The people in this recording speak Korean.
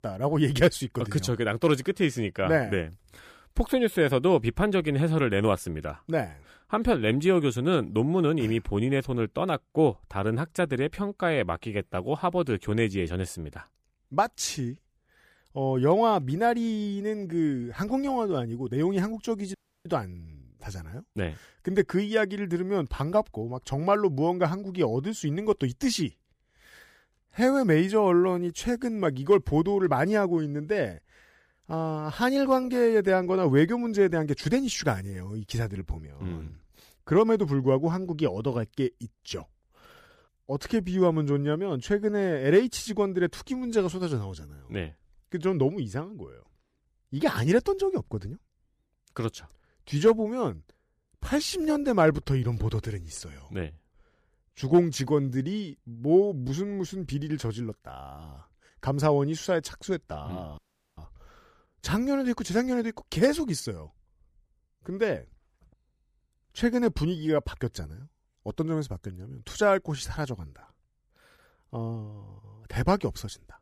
얘기할 수 있거든요. 아, 그쵸그 낭떠러지 끝에 있으니까. 네. 네. 폭스뉴스에서도 비판적인 해설을 내놓았습니다. 네. 한편 램지어 교수는 논문은 이미 본인의 손을 떠났고 다른 학자들의 평가에 맡기겠다고 하버드 교내지에 전했습니다. 마치. 어, 영화, 미나리는 그, 한국영화도 아니고, 내용이 한국적이지도 않다잖아요? 네. 근데 그 이야기를 들으면 반갑고, 막, 정말로 무언가 한국이 얻을 수 있는 것도 있듯이, 해외 메이저 언론이 최근 막 이걸 보도를 많이 하고 있는데, 아, 한일관계에 대한 거나 외교 문제에 대한 게 주된 이슈가 아니에요. 이 기사들을 보면. 음. 그럼에도 불구하고 한국이 얻어갈 게 있죠. 어떻게 비유하면 좋냐면, 최근에 LH 직원들의 투기 문제가 쏟아져 나오잖아요? 네. 그, 전 너무 이상한 거예요. 이게 아니랬던 적이 없거든요? 그렇죠. 뒤져보면, 80년대 말부터 이런 보도들은 있어요. 네. 주공 직원들이, 뭐, 무슨 무슨 비리를 저질렀다. 감사원이 수사에 착수했다. 아. 작년에도 있고, 재작년에도 있고, 계속 있어요. 근데, 최근에 분위기가 바뀌었잖아요? 어떤 점에서 바뀌었냐면, 투자할 곳이 사라져간다. 어, 대박이 없어진다.